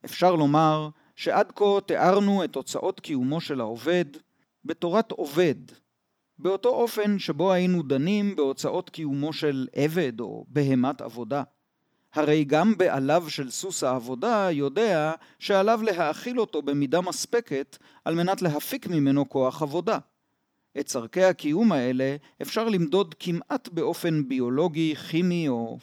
אפשר לומר שעד כה תיארנו את הוצאות קיומו של העובד בתורת עובד. באותו אופן שבו היינו דנים בהוצאות קיומו של עבד או בהמת עבודה. הרי גם בעליו של סוס העבודה יודע שעליו להאכיל אותו במידה מספקת על מנת להפיק ממנו כוח עבודה. את צורכי הקיום האלה אפשר למדוד כמעט באופן ביולוגי, כימי או